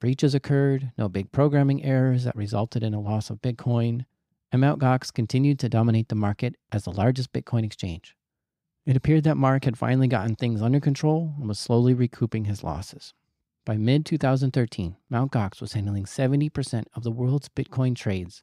occurred, no big programming errors that resulted in a loss of Bitcoin, and Mt. Gox continued to dominate the market as the largest Bitcoin exchange. It appeared that Mark had finally gotten things under control and was slowly recouping his losses. By mid 2013, Mt. Gox was handling 70% of the world's Bitcoin trades,